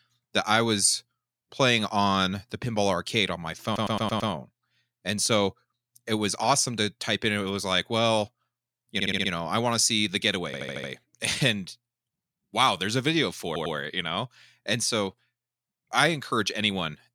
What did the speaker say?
that i was playing on the pinball arcade on my phone and so it was awesome to type in it was like well you know i want to see the getaway and wow there's a video for it you know and so i encourage anyone